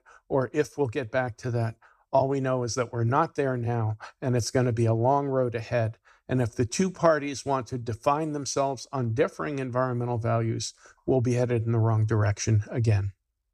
or if we'll get back to that. All we know is that we're not there now, and it's going to be a long road ahead. And if the two parties want to define themselves on differing environmental values, we'll be headed in the wrong direction again.